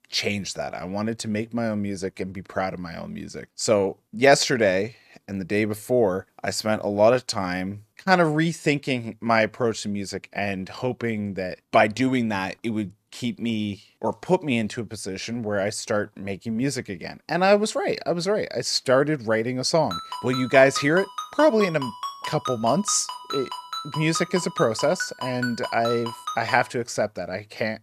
change that. I wanted to make my own music and be proud of my own music. So yesterday and the day before, I spent a lot of time kind of rethinking my approach to music and hoping that by doing that, it would keep me or put me into a position where I start making music again. And I was right. I was right. I started writing a song. Will you guys hear it? Probably in a couple months. It Music is a process and I've I have to accept that. I can't